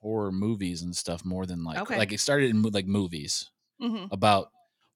movies and stuff more than like okay. like it started in mo- like movies mm-hmm. about